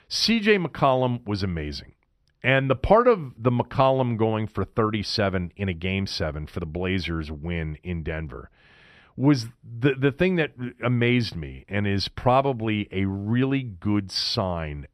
CJ McCollum was amazing and the part of the mccollum going for 37 in a game seven for the blazers win in denver was the, the thing that amazed me and is probably a really good sign